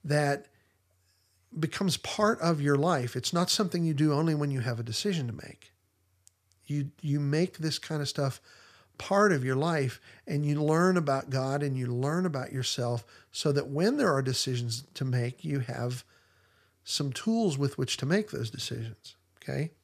that becomes part of your life. It's not something you do only when you have a decision to make. You, you make this kind of stuff part of your life and you learn about God and you learn about yourself so that when there are decisions to make, you have some tools with which to make those decisions, okay?